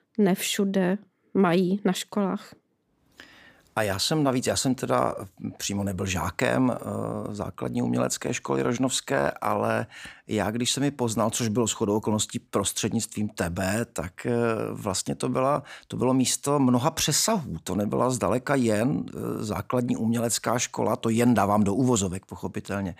nevšude mají na školách. A já jsem navíc, já jsem teda přímo nebyl žákem základní umělecké školy Rožnovské, ale já, když jsem mi poznal, což bylo schodou okolností prostřednictvím tebe, tak vlastně to, byla, to bylo místo mnoha přesahů. To nebyla zdaleka jen základní umělecká škola, to jen dávám do úvozovek pochopitelně.